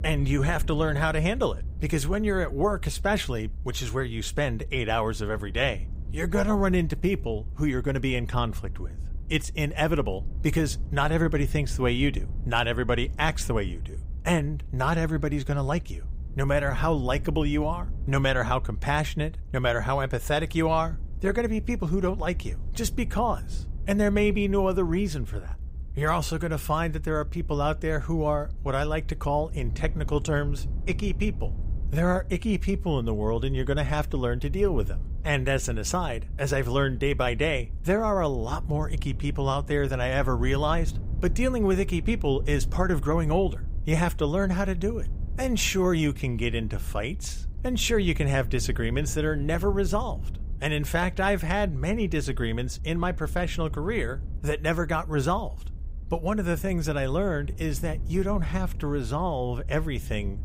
And you have to learn how to handle it. Because when you're at work, especially, which is where you spend eight hours of every day, you're going to run into people who you're going to be in conflict with. It's inevitable because not everybody thinks the way you do. Not everybody acts the way you do. And not everybody's going to like you. No matter how likable you are, no matter how compassionate, no matter how empathetic you are, there are going to be people who don't like you just because, and there may be no other reason for that. You're also going to find that there are people out there who are what I like to call, in technical terms, icky people. There are icky people in the world, and you're going to have to learn to deal with them. And as an aside, as I've learned day by day, there are a lot more icky people out there than I ever realized, but dealing with icky people is part of growing older. You have to learn how to do it and sure you can get into fights and sure you can have disagreements that are never resolved and in fact i've had many disagreements in my professional career that never got resolved but one of the things that i learned is that you don't have to resolve everything